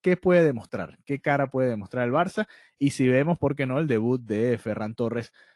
qué puede demostrar qué cara puede demostrar el Barça y si vemos por qué no el debut de Ferran Torres